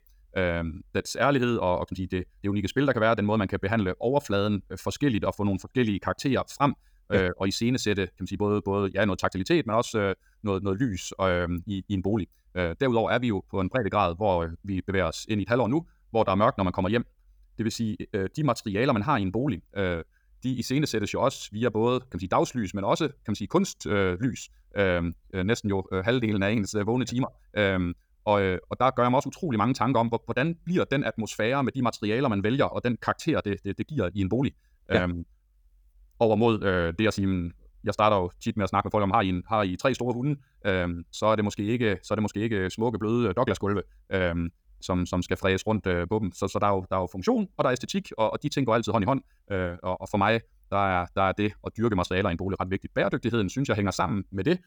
Dets øh, ærlighed og, og kan man sige, det, det unikke spil, der kan være. Den måde, man kan behandle overfladen øh, forskelligt og få nogle forskellige karakterer frem. Ja. Øh, og i scenesætte kan man sige, både, både ja, noget taktilitet, men også øh, noget, noget lys øh, i, i en bolig. Æ, derudover er vi jo på en bredde grad, hvor øh, vi bevæger os ind i et halvår nu, hvor der er mørkt, når man kommer hjem. Det vil sige, at øh, de materialer, man har i en bolig, øh, de iscenesættes jo også via både, kan man sige, dagslys, men også, kan man sige, kunstlys. Øh, øh, næsten jo øh, halvdelen af ens øh, vågne timer. Ja. Æm, og, øh, og der gør jeg mig også utrolig mange tanker om, hvordan bliver den atmosfære med de materialer man vælger og den karakter det, det, det giver i en bolig. Ja. Øhm, over mod øh, det at sige, jeg starter jo tit med at snakke med folk om har i en, har i tre store hunde, øh, så er det måske ikke så er det måske ikke smukke bløde doggerskulve. Øh, som, som skal fræses rundt øh, på dem, så, så der, er jo, der er jo funktion, og der er æstetik, og, og de ting går altid hånd i hånd, øh, og, og for mig, der er, der er det at dyrke materialer i en bolig ret vigtigt. Bæredygtigheden synes jeg hænger sammen med det,